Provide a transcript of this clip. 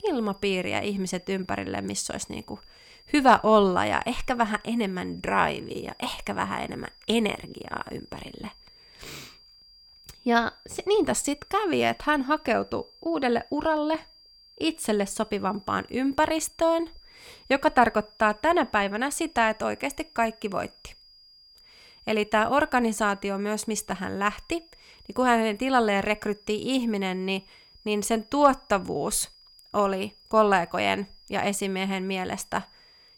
ilmapiiri ja ihmiset ympärille, missä olisi niinku hyvä olla. Ja ehkä vähän enemmän drivea ja ehkä vähän enemmän energiaa ympärille. Ja niin tässä sitten kävi, että hän hakeutui uudelle uralle, itselle sopivampaan ympäristöön, joka tarkoittaa tänä päivänä sitä, että oikeasti kaikki voitti. Eli tämä organisaatio myös, mistä hän lähti, niin kun hänen tilalleen rekrytti ihminen, niin, niin sen tuottavuus oli kollegojen ja esimiehen mielestä